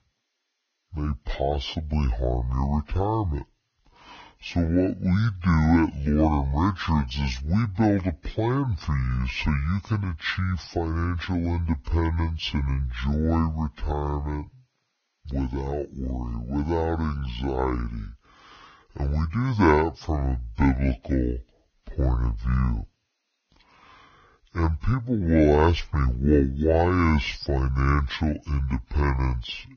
may possibly harm your retirement. So, what we do at Lord and Richards is we build a plan for you so you can achieve financial independence and enjoy retirement without worry, without anxiety. And we do that from a biblical point of view. And people will ask me, well, why is financial independence